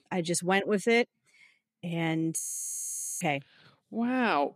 I just went with it and okay. Wow.